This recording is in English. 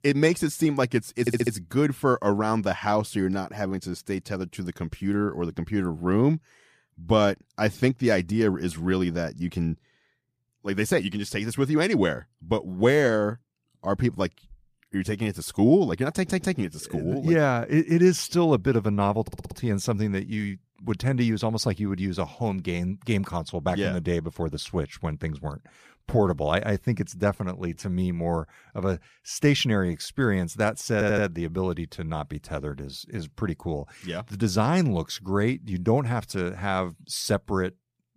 it makes it seem like it's it's good for around the house, so you're not having to stay tethered to the computer or the computer room. But I think the idea is really that you can. Like they say, you can just take this with you anywhere. But where are people? Like, you're taking it to school? Like, you're not taking it to school? Like, yeah, it, it is still a bit of a novelty and something that you would tend to use almost like you would use a home game game console back yeah. in the day before the Switch when things weren't portable. I, I think it's definitely to me more of a stationary experience. That said, the ability to not be tethered is is pretty cool. Yeah, the design looks great. You don't have to have separate.